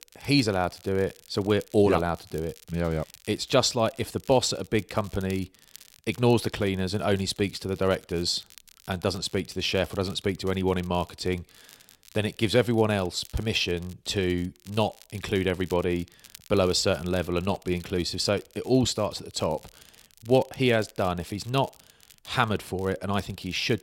he's allowed to do it, so we're all allowed to do it. Yeah, yeah. It's just like if the boss at a big company ignores the cleaners and only speaks to the directors and doesn't speak to the chef or doesn't speak to anyone in marketing, then it gives everyone else permission to not include everybody below a certain level and not be inclusive. So it all starts at the top. What he has done, if he's not hammered for it, and I think he